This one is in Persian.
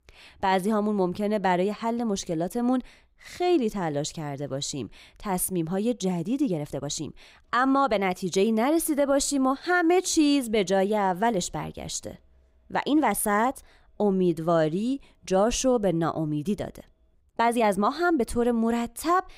بعضی هامون ممکنه برای حل مشکلاتمون خیلی تلاش کرده باشیم تصمیم های جدیدی گرفته باشیم اما به نتیجه نرسیده باشیم و همه چیز به جای اولش برگشته و این وسط امیدواری جاشو به ناامیدی داده بعضی از ما هم به طور مرتب